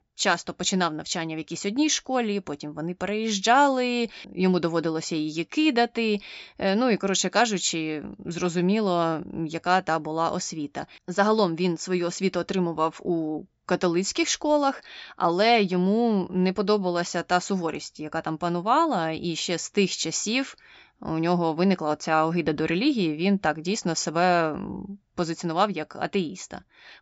часто починав навчання в якійсь одній школі, потім вони переїжджали, йому доводилося її кидати. Ну і, коротше кажучи, зрозуміло, яка та була освіта. Загалом він свою освіту отримував у Католицьких школах, але йому не подобалася та суворість, яка там панувала, і ще з тих часів у нього виникла ця огіда до релігії. Він так дійсно себе позиціонував як атеїста.